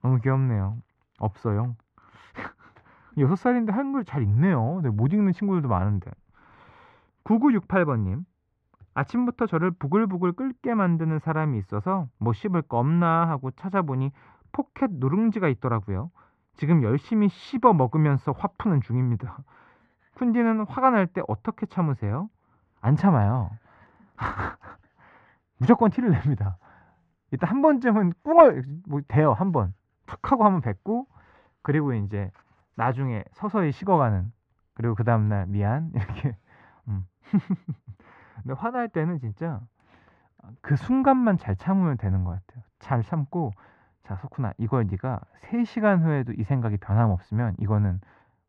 너무 귀엽네요. 없어요. 6살인데 한글 잘 읽네요. 못 읽는 친구들도 많은데. 9968번 님 아침부터 저를 부글부글 끓게 만드는 사람이 있어서 뭐 씹을 거 없나 하고 찾아보니 포켓 누룽지가 있더라고요. 지금 열심히 씹어 먹으면서 화 푸는 중입니다. 쿤디는 화가 날때 어떻게 참으세요? 안 참아요. 무조건 티를 냅니다. 일단 한 번쯤은 꿈을 뭐 돼요. 한번툭 하고 한번 뱉고 그리고 이제 나중에 서서히 식어가는 그리고 그 다음날 미안 이렇게 음. 근데 화날 때는 진짜 그 순간만 잘 참으면 되는 것 같아요. 잘 참고 자속쿠나 이걸 네가 세 시간 후에도 이 생각이 변함 없으면 이거는